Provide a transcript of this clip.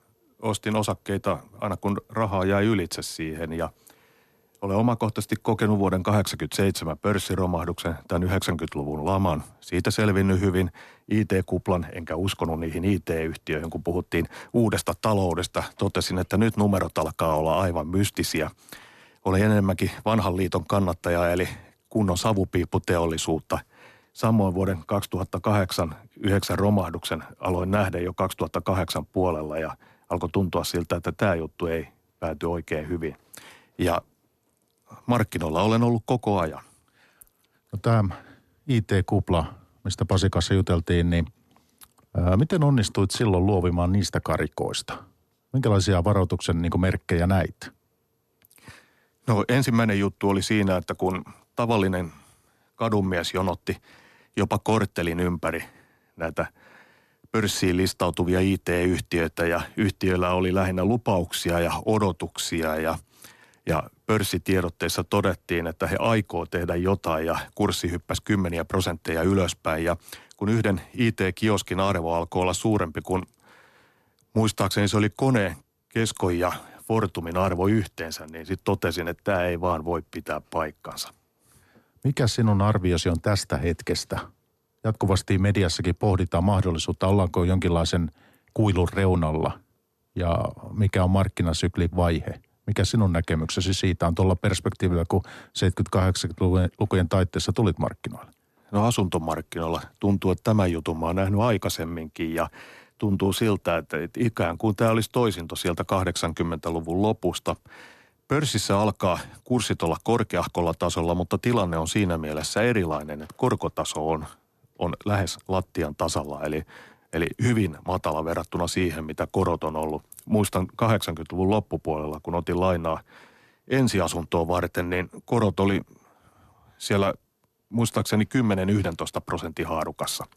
ostin osakkeita aina kun rahaa jäi ylitse siihen ja olen omakohtaisesti kokenut vuoden 87 pörssiromahduksen tämän 90-luvun laman. Siitä selvinnyt hyvin IT-kuplan, enkä uskonut niihin IT-yhtiöihin, kun puhuttiin uudesta taloudesta. Totesin, että nyt numerot alkaa olla aivan mystisiä. Olen enemmänkin vanhan liiton kannattaja, eli kunnon savupiipputeollisuutta. Samoin vuoden 2008 yhdeksän romahduksen aloin nähdä jo 2008 puolella, ja alkoi tuntua siltä, että tämä juttu ei pääty oikein hyvin. Ja markkinoilla olen ollut koko ajan. No tämä IT-kupla, mistä Pasi kanssa juteltiin, niin ää, miten onnistuit silloin luovimaan niistä karikoista? Minkälaisia varoituksen merkkejä näit? No, ensimmäinen juttu oli siinä, että kun tavallinen kadumies jonotti jopa korttelin ympäri näitä pörssiin listautuvia IT-yhtiöitä ja yhtiöillä oli lähinnä lupauksia ja odotuksia ja pörssitiedotteissa todettiin, että he aikoo tehdä jotain ja kurssi hyppäsi kymmeniä prosentteja ylöspäin ja kun yhden IT-kioskin arvo alkoi olla suurempi kuin muistaakseni se oli kone, kesko ja portumin arvo yhteensä, niin sitten totesin, että tämä ei vaan voi pitää paikkansa. Mikä sinun arviosi on tästä hetkestä? Jatkuvasti mediassakin pohditaan mahdollisuutta, ollaanko jonkinlaisen kuilun reunalla ja mikä on markkinasyklin vaihe? Mikä sinun näkemyksesi siitä on tuolla perspektiivillä, kun 70-80-lukujen taitteessa tulit markkinoille? No asuntomarkkinoilla tuntuu, että tämä jutun mä oon nähnyt aikaisemminkin ja tuntuu siltä, että ikään kuin tämä olisi toisinto sieltä 80-luvun lopusta. Pörssissä alkaa kurssit olla korkeahkolla tasolla, mutta tilanne on siinä mielessä erilainen, että korkotaso on, on lähes lattian tasalla, eli, eli, hyvin matala verrattuna siihen, mitä korot on ollut. Muistan 80-luvun loppupuolella, kun otin lainaa ensiasuntoa varten, niin korot oli siellä muistaakseni 10-11 prosentin haarukassa.